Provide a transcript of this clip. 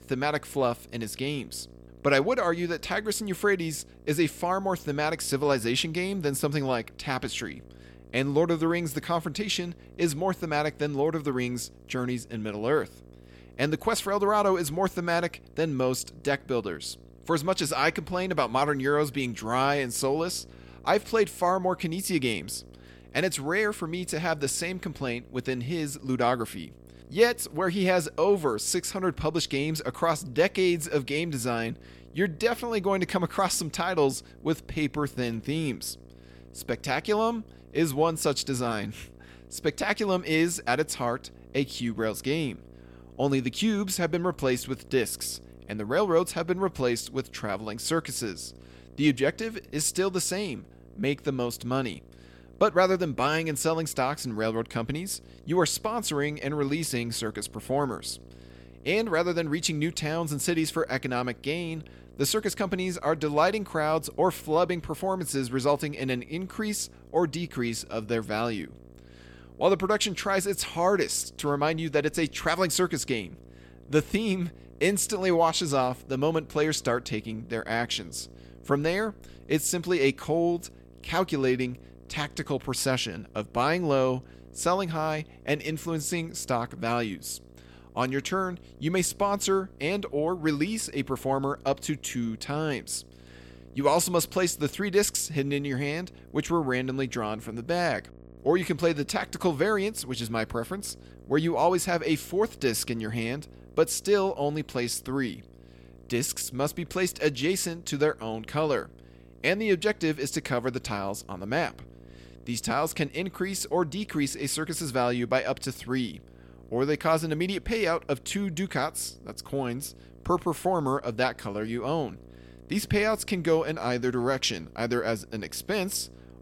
thematic fluff in his games. But I would argue that Tigris and Euphrates is a far more thematic civilization game than something like tapestry. And Lord of the Rings The Confrontation is more thematic than Lord of the Rings Journeys in Middle Earth. And The Quest for Eldorado is more thematic than most deck builders. For as much as I complain about modern Euros being dry and soulless, I've played far more Kinesia games. And it's rare for me to have the same complaint within his ludography. Yet, where he has over 600 published games across decades of game design, you're definitely going to come across some titles with paper thin themes spectaculum is one such design spectaculum is at its heart a cube rails game only the cubes have been replaced with disks and the railroads have been replaced with traveling circuses the objective is still the same make the most money but rather than buying and selling stocks in railroad companies you are sponsoring and releasing circus performers and rather than reaching new towns and cities for economic gain the circus companies are delighting crowds or flubbing performances, resulting in an increase or decrease of their value. While the production tries its hardest to remind you that it's a traveling circus game, the theme instantly washes off the moment players start taking their actions. From there, it's simply a cold, calculating, tactical procession of buying low, selling high, and influencing stock values. On your turn, you may sponsor and or release a performer up to 2 times. You also must place the 3 discs hidden in your hand, which were randomly drawn from the bag. Or you can play the tactical variants, which is my preference, where you always have a fourth disc in your hand, but still only place 3. Discs must be placed adjacent to their own color, and the objective is to cover the tiles on the map. These tiles can increase or decrease a circus's value by up to 3. Or they cause an immediate payout of two ducats—that's coins—per performer of that color you own. These payouts can go in either direction, either as an expense